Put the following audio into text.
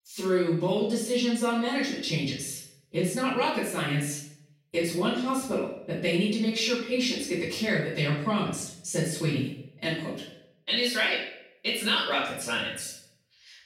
through bold decisions on management changes. It's not rocket science. It's one hospital that they need to make sure patients get the care that they are promised," said Sweeney, end quote. "And he's right. it's not rocket science.